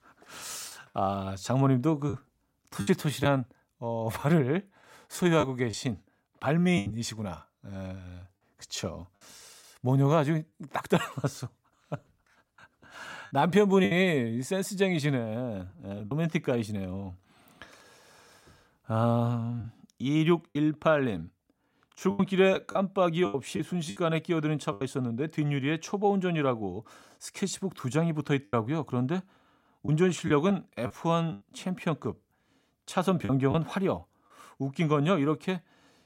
아 장모님도 그 토실토실한 어 발을 소유하고 계신 발매인이시구나. 그렇죠. 모녀가 아주 딱들어어 남편분이 센스쟁이시네. 에, 로맨틱 가이시네요. 아. 2618님 출근길에 깜빡이 없이 순식간에 끼어드는 차가 있었는데 뒷유리에 초보 운전이라고 스케치북 두 장이 붙어있더라고요 그런데 운전 실력은 F1 챔피언급 차선 변경은 화려 웃긴 건요 이렇게